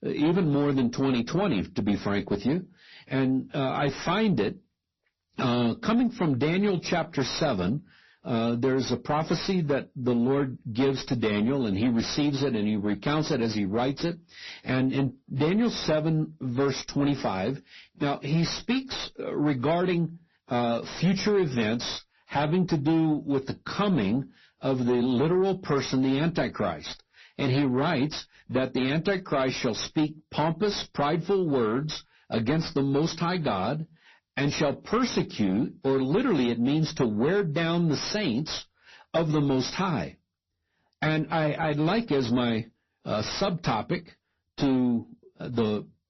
uh, even more than 2020, to be frank with you. And uh, I find it uh, coming from Daniel chapter 7. Uh, there's a prophecy that the Lord gives to Daniel, and he receives it and he recounts it as he writes it. And in Daniel 7, verse 25, now he speaks regarding uh, future events having to do with the coming of the literal person, the Antichrist. And he writes that the Antichrist shall speak pompous, prideful words against the Most High God. And shall persecute, or literally it means to wear down the saints of the Most High. And I'd I like, as my uh, subtopic to the,